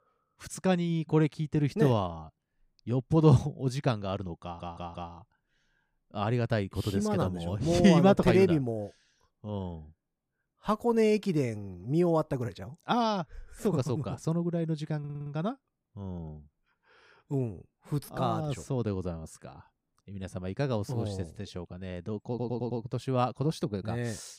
2日にこれ聞いてる人は、ね、よっぽどお時間があるのかありがたいことですけども今テレビも 、うん、箱根駅伝見終わったぐらいじゃんああそうかそうか そのぐらいの時間かなうんうん。二日でしょあ。そうでございますか。皆様、いかがお過ごしでしょうかねうどこ。今年は、今年とか,か